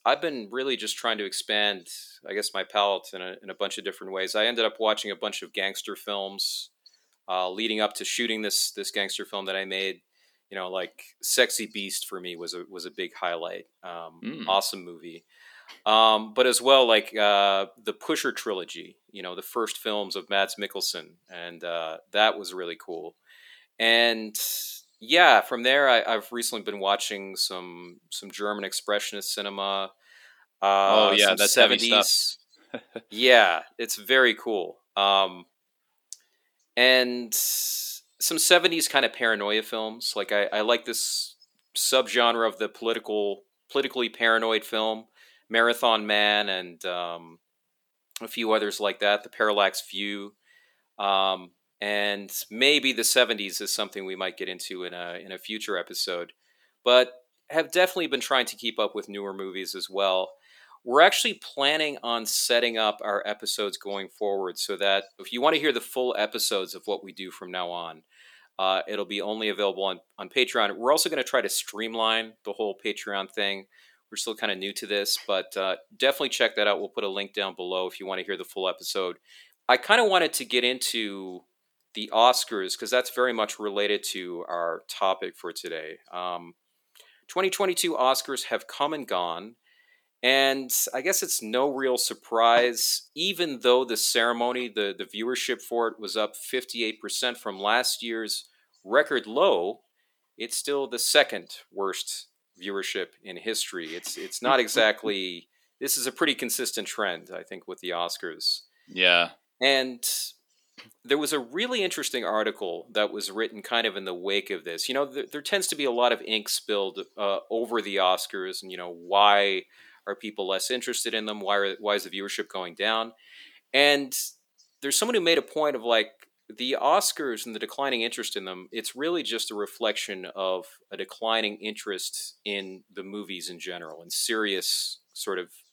I've been really just trying to expand, I guess, my palette in a, in a bunch of different ways. I ended up watching a bunch of gangster films uh, leading up to shooting this, this gangster film that I made. You know, like Sexy Beast for me was a, was a big highlight. Um, mm. Awesome movie. Um, but as well, like uh, the Pusher trilogy, you know, the first films of Mads Mikkelsen. And uh, that was really cool. And. Yeah, from there, I, I've recently been watching some some German expressionist cinema. Uh, oh yeah, that's 70s. Heavy stuff. yeah, it's very cool. Um, and some seventies kind of paranoia films. Like I, I like this subgenre of the political, politically paranoid film, Marathon Man, and um, a few others like that. The Parallax View. Um, and maybe the 70s is something we might get into in a, in a future episode, but have definitely been trying to keep up with newer movies as well. We're actually planning on setting up our episodes going forward so that if you want to hear the full episodes of what we do from now on, uh, it'll be only available on, on Patreon. We're also going to try to streamline the whole Patreon thing. We're still kind of new to this, but uh, definitely check that out. We'll put a link down below if you want to hear the full episode. I kind of wanted to get into the oscars because that's very much related to our topic for today um, 2022 oscars have come and gone and i guess it's no real surprise even though the ceremony the, the viewership for it was up 58% from last year's record low it's still the second worst viewership in history it's it's not exactly this is a pretty consistent trend i think with the oscars yeah and there was a really interesting article that was written kind of in the wake of this. You know, there, there tends to be a lot of ink spilled uh, over the Oscars, and, you know, why are people less interested in them? Why, are, why is the viewership going down? And there's someone who made a point of like the Oscars and the declining interest in them, it's really just a reflection of a declining interest in the movies in general and serious sort of